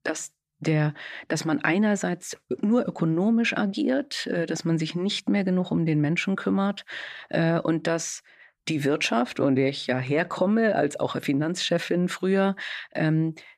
dass die der, dass man einerseits nur ökonomisch agiert, dass man sich nicht mehr genug um den Menschen kümmert und dass die Wirtschaft, und der ich ja herkomme, als auch Finanzchefin früher,